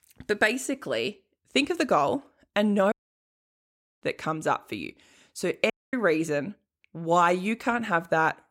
but basically, think of the goal and note that comes up for you. So, every reason why you can't have that